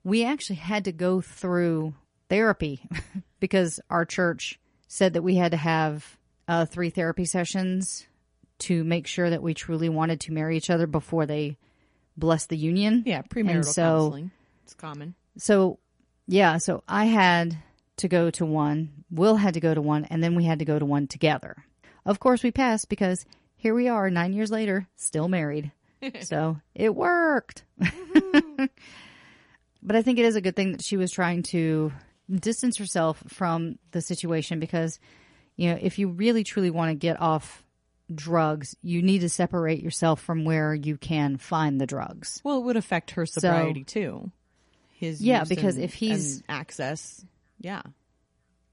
we actually had to go through therapy because our church said that we had to have uh, three therapy sessions to make sure that we truly wanted to marry each other before they blessed the union. Yeah, premarital so, counseling it's common. So, yeah, so I had to go to one, Will had to go to one and then we had to go to one together. Of course we passed because here we are 9 years later, still married. so, it worked. but I think it is a good thing that she was trying to distance herself from the situation because you know, if you really truly want to get off drugs, you need to separate yourself from where you can find the drugs. Well, it would affect her sobriety so, too. His yeah, because and, if he's and access, yeah,